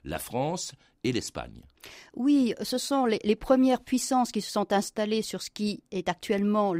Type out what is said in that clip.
la France... Et l'Espagne Oui, ce sont les, les premières puissances qui se sont installées sur ce qui est actuellement